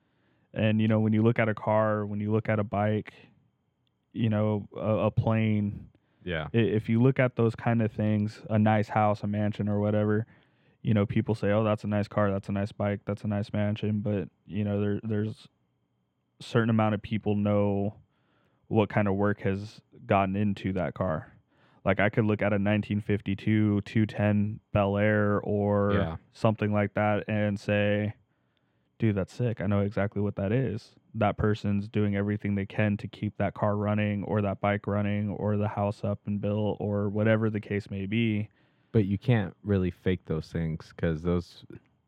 and you know when you look at a car when you look at a bike you know a, a plane yeah if you look at those kind of things a nice house a mansion or whatever you know people say oh that's a nice car that's a nice bike that's a nice mansion but you know there, there's a certain amount of people know what kind of work has gotten into that car like i could look at a 1952 210 bel air or yeah. something like that and say dude that's sick i know exactly what that is that person's doing everything they can to keep that car running or that bike running or the house up and built or whatever the case may be but you can't really fake those things because those